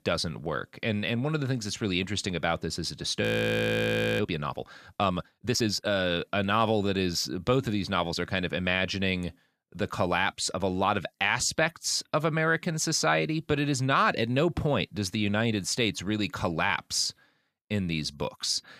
doesn't work. And and one of the things that's really interesting about this is a dystopian novel. Um, this is a, a novel that is. Both of these novels are kind of imagining the collapse of a lot of aspects of American society, but it is not. At no point does the United States really collapse in these books,